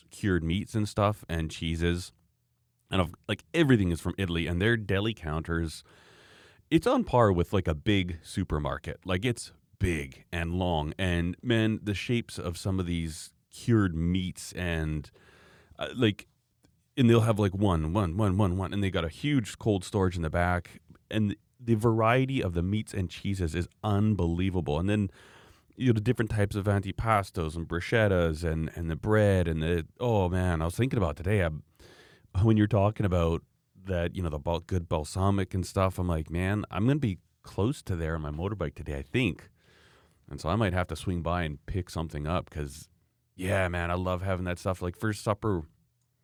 cured meats and stuff and cheeses and of like everything is from italy and their deli counters it's on par with like a big supermarket like it's big and long and man the shapes of some of these cured meats and uh, like and they'll have like one one one one one and they got a huge cold storage in the back and th- the variety of the meats and cheeses is unbelievable and then you know the different types of antipastos and bruschettas and and the bread and the oh man i was thinking about today I, when you're talking about that you know the good balsamic and stuff i'm like man i'm gonna be close to there on my motorbike today i think and so i might have to swing by and pick something up because yeah man i love having that stuff like for supper